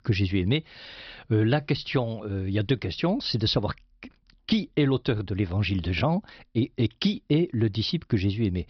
que Jésus aimait. La question, il y a deux questions, c'est de savoir qui est l'auteur de l'évangile de Jean et, et qui est le disciple que Jésus aimait